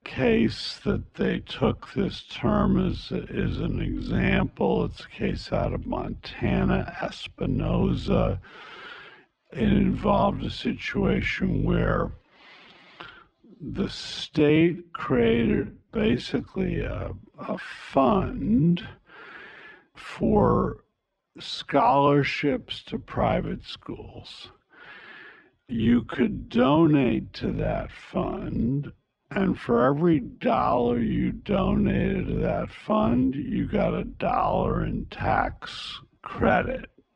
case that they took this term is, is an example. It's a case out of Montana, Espinoza. It involved a situation where the state created basically a, a fund for scholarships to private schools. You could donate to that fund, and for every dollar you donated to that fund you got a dollar in tax credit on